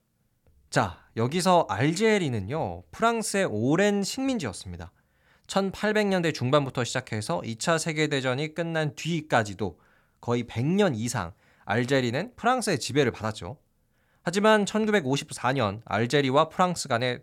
자, 여기서 알제리는요, 프랑스의 오랜 식민지였습니다. 1800년대 중반부터 시작해서 2차 세계대전이 끝난 뒤까지도 거의 100년 이상 알제리는 프랑스의 지배를 받았죠. 하지만 1954년 알제리와 프랑스 간의